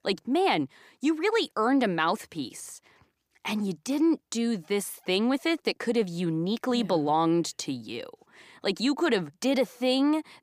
Like, man, you really earned a mouthpiece. And you didn't do this thing with it that could have uniquely belonged to you, like you could have did a thing